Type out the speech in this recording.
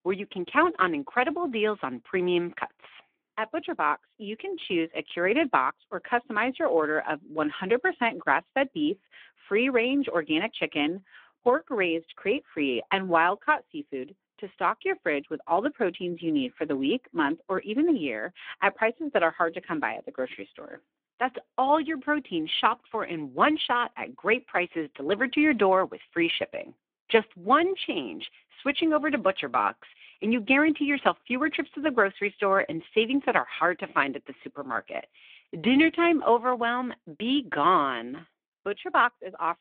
where you can count on incredible deals on premium cuts. At ButcherBox, you can choose a curated box or customize your order of 100% grass fed beef, free range organic chicken, pork raised crate free, and wild caught seafood to stock your fridge with all the proteins you need for the week, month, or even the year at prices that are hard to come by at the grocery store. That's all your protein shopped for in one shot at great prices delivered to your door with free shipping. Just one change, switching over to ButcherBox, and you guarantee yourself fewer trips to the grocery store and savings that are hard to find at the supermarket. Dinner time overwhelm be gone. ButcherBox is